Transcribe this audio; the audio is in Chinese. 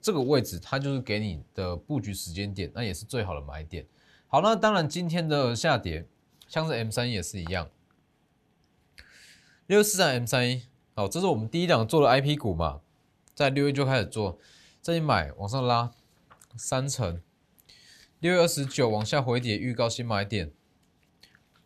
这个位置它就是给你的布局时间点，那也是最好的买点。好，那当然今天的下跌，像是 M 三也是一样，六四三 M 三一，好，这是我们第一档做的 I P 股嘛。在六月就开始做，这里买往上拉三成，六月二十九往下回跌，预告新买点